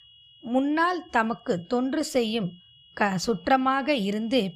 முன்னால் தமக்கு தொன்று செய்யும் க சுற்றமாக இருந்து